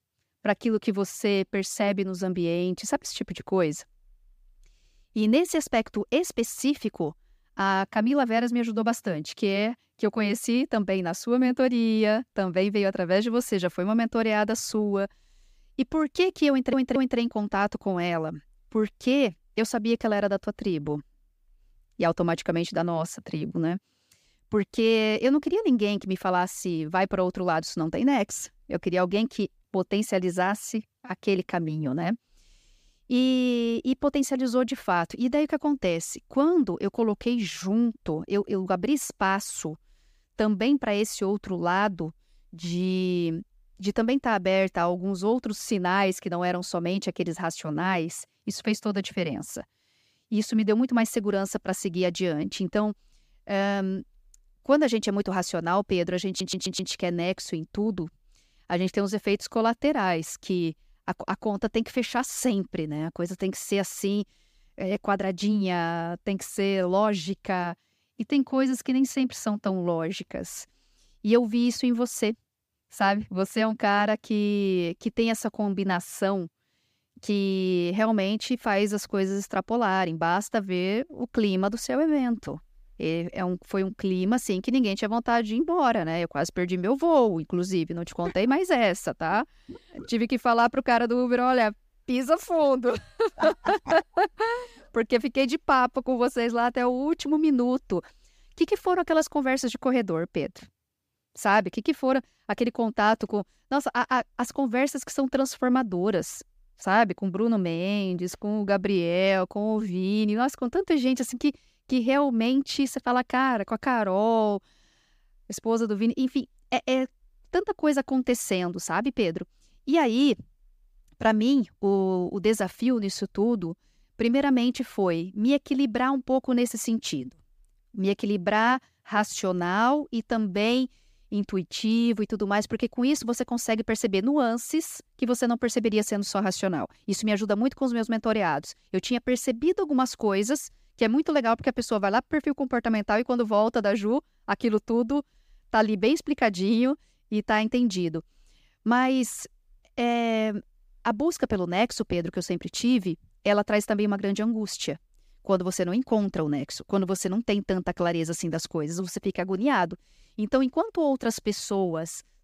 para aquilo que você percebe nos ambientes, sabe? Esse tipo de coisa. E nesse aspecto específico. A Camila Veras me ajudou bastante, que é que eu conheci também na sua mentoria, também veio através de você, já foi uma mentorada sua. E por que que eu entrei em contato com ela? Porque eu sabia que ela era da tua tribo. E automaticamente da nossa tribo, né? Porque eu não queria ninguém que me falasse vai para outro lado isso não tem next. Eu queria alguém que potencializasse aquele caminho, né? E e potencializou de fato. E daí o que acontece? Quando eu coloquei junto, eu, eu abri espaço também para esse outro lado, de, de também estar tá aberta a alguns outros sinais que não eram somente aqueles racionais, isso fez toda a diferença. Isso me deu muito mais segurança para seguir adiante. Então, um, quando a gente é muito racional, Pedro, a gente quer nexo em tudo, a gente tem os efeitos colaterais que. A conta tem que fechar sempre, né? A coisa tem que ser assim, é, quadradinha, tem que ser lógica. E tem coisas que nem sempre são tão lógicas. E eu vi isso em você, sabe? Você é um cara que, que tem essa combinação que realmente faz as coisas extrapolarem. Basta ver o clima do seu evento. É um, foi um clima, assim, que ninguém tinha vontade de ir embora, né? Eu quase perdi meu voo, inclusive, não te contei mais essa, tá? Tive que falar para cara do Uber, olha, pisa fundo. Porque fiquei de papo com vocês lá até o último minuto. O que, que foram aquelas conversas de corredor, Pedro? Sabe, o que, que foram aquele contato com... Nossa, a, a, as conversas que são transformadoras, sabe? Com Bruno Mendes, com o Gabriel, com o Vini, nossa, com tanta gente, assim, que... Que realmente você fala, cara, com a Carol, a esposa do Vini, enfim, é, é tanta coisa acontecendo, sabe, Pedro? E aí, para mim, o, o desafio nisso tudo, primeiramente foi me equilibrar um pouco nesse sentido, me equilibrar racional e também intuitivo e tudo mais, porque com isso você consegue perceber nuances que você não perceberia sendo só racional. Isso me ajuda muito com os meus mentoreados. Eu tinha percebido algumas coisas que é muito legal porque a pessoa vai lá para perfil comportamental e quando volta da Ju, aquilo tudo tá ali bem explicadinho e está entendido. Mas é, a busca pelo nexo, Pedro, que eu sempre tive, ela traz também uma grande angústia. Quando você não encontra o nexo, quando você não tem tanta clareza assim das coisas, você fica agoniado. Então, enquanto outras pessoas